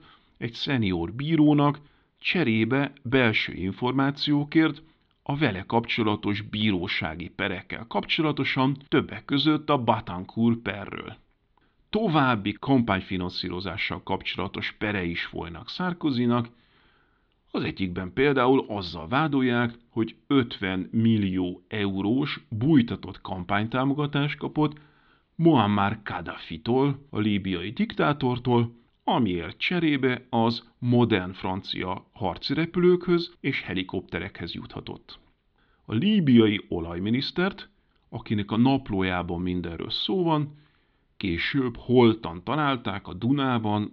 egy szenior bírónak cserébe belső információkért, a vele kapcsolatos bírósági perekkel kapcsolatosan többek között a Batanku perről. További kampányfinanszírozással kapcsolatos pere is folynak Szárkozinak. Az egyikben például azzal vádolják, hogy 50 millió eurós bújtatott kampánytámogatást kapott Muammar Kaddafitól, a líbiai diktátortól amiért cserébe az modern francia harci repülőkhöz és helikopterekhez juthatott. A líbiai olajminisztert, akinek a naplójában mindenről szó van, később holtan találták a Dunában,